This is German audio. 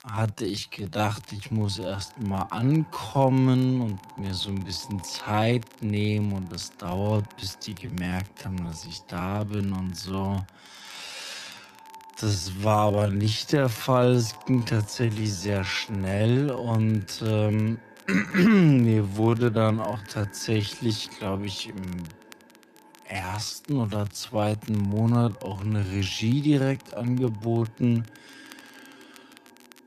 hatte ich gedacht, ich muss erst mal ankommen und mir so ein bisschen Zeit nehmen und es dauert, bis die gemerkt haben, dass ich da bin und so. Das war aber nicht der Fall. Es ging tatsächlich sehr schnell und ähm, mir wurde dann auch tatsächlich, glaube ich, im ersten oder zweiten Monat auch eine Regie direkt angeboten.